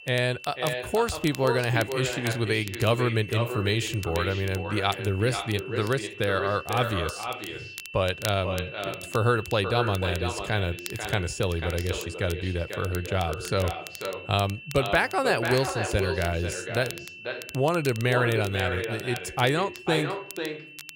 and of course people are going to have issues with a government information board i mean the uh, the risk the the risks there are obvious but um it, for her to play dumb on that is kind of it's kind of silly but i guess she's got to do that for her job so um but back on that wilson center guys that wanted to marinate on that It's it, i don't think